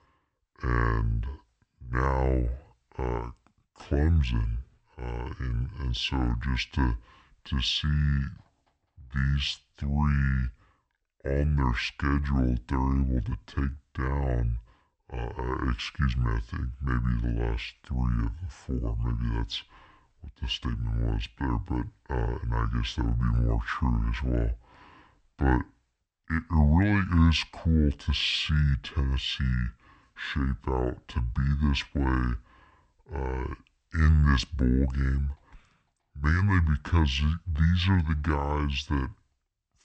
and now uh Clemson. Uh and, and so just to to see these three on their schedule that they're able to take down uh, excuse me, I think maybe the last three of the four. Maybe that's what the statement was there, but uh, and I guess that would be more true as well. But it really is cool to see Tennessee shape out to be this way uh in this bowl game, mainly because these are the guys that